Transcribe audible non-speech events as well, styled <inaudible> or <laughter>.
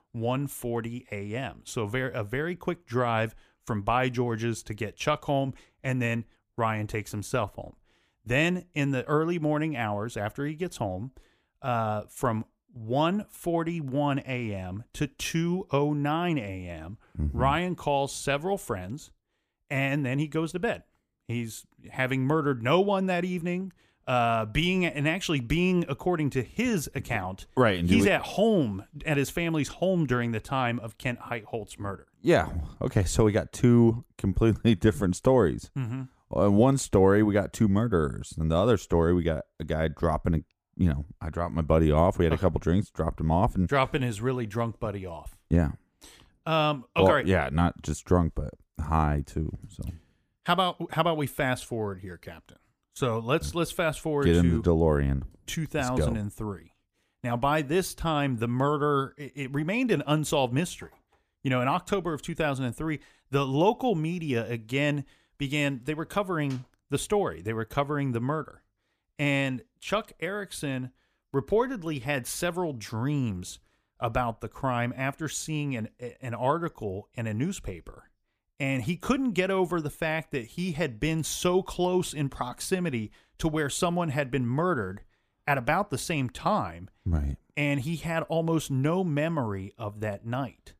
1:40 a.m. So very a very quick drive from by George's to get Chuck home. And then Ryan takes himself home. Then in the early morning hours after he gets home, uh from 1:41 a.m. to two oh nine a.m. Mm-hmm. Ryan calls several friends and then he goes to bed he's having murdered no one that evening uh, being and actually being according to his account right and he's we, at home at his family's home during the time of kent heitholt's murder yeah okay so we got two completely different stories in mm-hmm. uh, one story we got two murderers and the other story we got a guy dropping a you know i dropped my buddy off we had a couple <sighs> drinks dropped him off and dropping his really drunk buddy off yeah um, okay well, all right. yeah not just drunk but high too so how about how about we fast forward here, Captain? So let's let's fast forward Get to DeLorean two thousand and three. Now, by this time, the murder it, it remained an unsolved mystery. You know, in October of two thousand and three, the local media again began they were covering the story. They were covering the murder. And Chuck Erickson reportedly had several dreams about the crime after seeing an an article in a newspaper. And he couldn't get over the fact that he had been so close in proximity to where someone had been murdered at about the same time. Right. And he had almost no memory of that night.